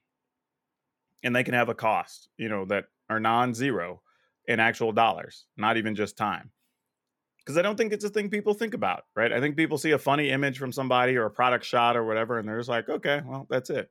And they can have a cost, you know, that are non-zero in actual dollars, not even just time because i don't think it's a thing people think about right i think people see a funny image from somebody or a product shot or whatever and they're just like okay well that's it